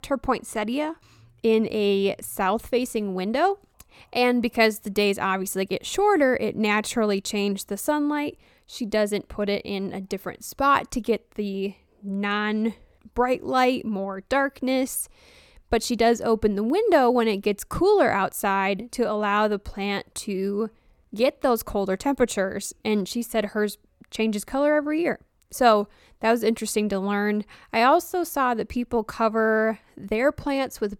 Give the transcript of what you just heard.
her poinsettia in a south facing window. And because the days obviously get shorter, it naturally changed the sunlight. She doesn't put it in a different spot to get the non bright light, more darkness. But she does open the window when it gets cooler outside to allow the plant to get those colder temperatures and she said hers changes color every year. So, that was interesting to learn. I also saw that people cover their plants with